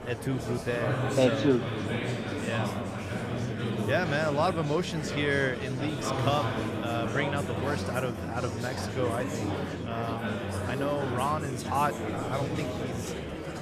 etu et brute so, et tu. yeah, yeah man a lot of emotions here in league's cup, uh, bringing out the worst out of out of Mexico I think um, I know Ron is hot I don't think he's